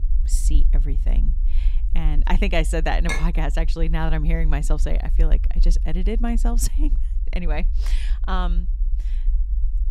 see everything. And I think I said that in a podcast, actually, now that I'm hearing myself say I feel like I just edited myself saying that. Anyway, um,